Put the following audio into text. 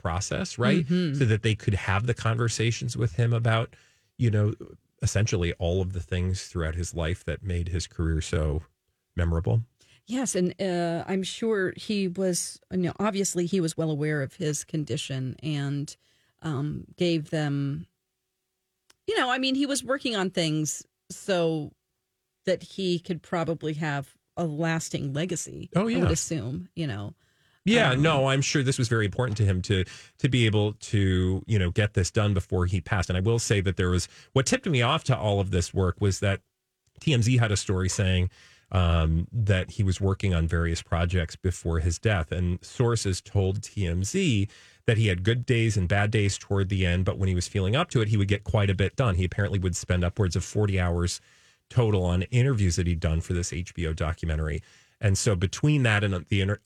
right mm-hmm. so that they could have the conversations with him about you know essentially all of the things throughout his life that made his career so memorable yes and uh i'm sure he was you know obviously he was well aware of his condition and um gave them you know i mean he was working on things so that he could probably have a lasting legacy oh yeah I would assume you know yeah, no, I'm sure this was very important to him to to be able to you know get this done before he passed. And I will say that there was what tipped me off to all of this work was that TMZ had a story saying um, that he was working on various projects before his death. And sources told TMZ that he had good days and bad days toward the end. But when he was feeling up to it, he would get quite a bit done. He apparently would spend upwards of 40 hours total on interviews that he'd done for this HBO documentary. And so, between that and the inter-